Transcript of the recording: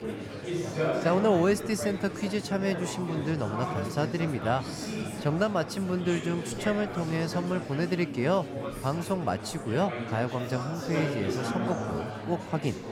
자, 오늘 OST 센터 퀴즈 참여해주신 분들 너무나 감사드립니다. 정답 맞힌 분들 중 추첨을 통해 선물 보내드릴게요. 방송 마치고요. 가요광장 홈페이지에서 선곡표 꼭 확인